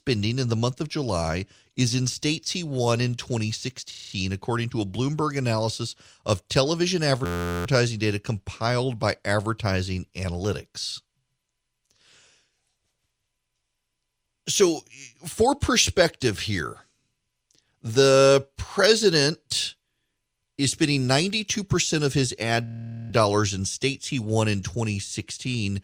in the month of July is in states he won in 2016, according to a Bloomberg analysis of television advertising data compiled by Advertising Analytics. So, for perspective here, the president. Is spending 92% of his ad dollars in states he won in 2016,